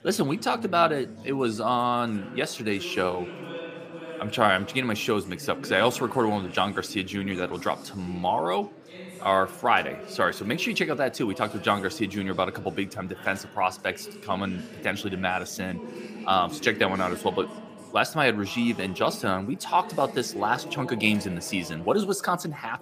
Listen, we talked about it. It was on yesterday's show. I'm sorry. I'm getting my shows mixed up because I also recorded one with John Garcia Jr. that will drop tomorrow or Friday. Sorry. So make sure you check out that too. We talked with John Garcia Jr. about a couple big time defensive prospects coming potentially to Madison. Um, so check that one out as well. But last time i had rajiv and justin on, we talked about this last chunk of games in the season what does wisconsin